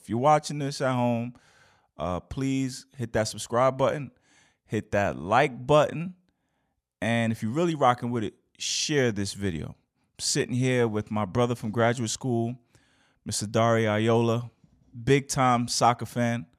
you're watching this at home, uh, please hit that subscribe button, hit that like button, and if you're really rocking with it, share this video. I'm sitting here with my brother from graduate school, Mr. Dari Ayola, big time soccer fan,